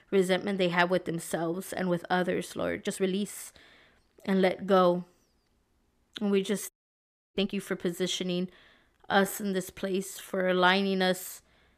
resentment they have with themselves and with others, Lord. Just release and let go. And we just thank you for positioning us in this place, for aligning us